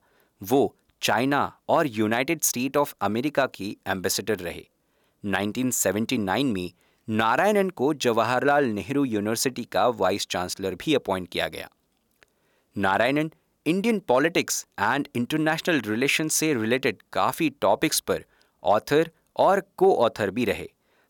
वो चाइना और United state of America की एम्बेसडर रहे 1979 में नारायणन को जवाहरलाल नेहरू यूनिवर्सिटी का वाइस चांसलर भी अपॉइंट किया गया Narayanan Indian politics and international relation से रिलेटेड काफी टॉपिक्स पर ऑथर और को ऑथर भी रहे